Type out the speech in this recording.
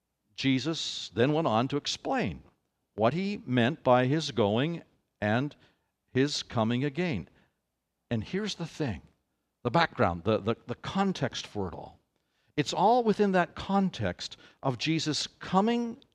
jesus then went on to explain what he meant by his going and his coming again and here's the thing the background the, the, the context for it all it's all within that context of jesus coming